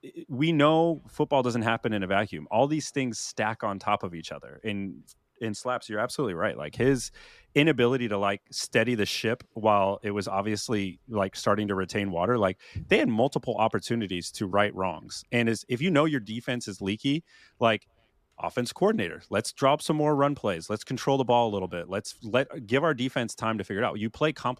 we know football doesn't happen in a vacuum all these things stack on top of each other and in slaps you're absolutely right like his inability to like steady the ship while it was obviously like starting to retain water like they had multiple opportunities to right wrongs and is if you know your defense is leaky like offense coordinator let's drop some more run plays let's control the ball a little bit let's let give our defense time to figure it out you play